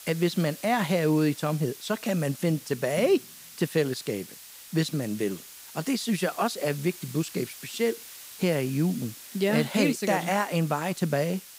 At hvis man er herude i tomhed, så kan man finde tilbage til fællesskabet, hvis man vil. Og det synes jeg også er et vigtigt budskab, specielt her i julen. Ja, at hey, der inden. er en vej tilbage.